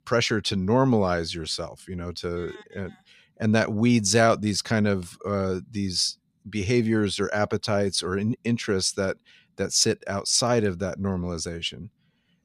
pressure to normalize yourself you know to yeah, yeah, yeah. And, and that weeds out these kind of uh, these behaviors or appetites or in, interests that that sit outside of that normalization